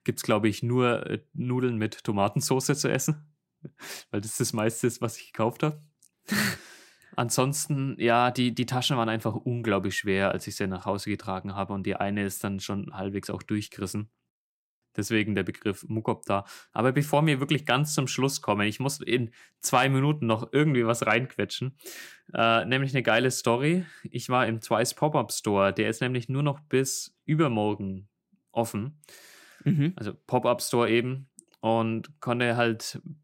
gibt's glaube ich nur äh, Nudeln mit Tomatensoße zu essen, weil das ist das meiste ist, was ich gekauft habe. Ansonsten, ja, die, die Taschen waren einfach unglaublich schwer, als ich sie nach Hause getragen habe. Und die eine ist dann schon halbwegs auch durchgerissen. Deswegen der Begriff Mukop da. Aber bevor wir wirklich ganz zum Schluss kommen, ich muss in zwei Minuten noch irgendwie was reinquetschen. Äh, nämlich eine geile Story. Ich war im Twice Pop-Up Store. Der ist nämlich nur noch bis übermorgen offen. Mhm. Also Pop-Up Store eben. Und konnte halt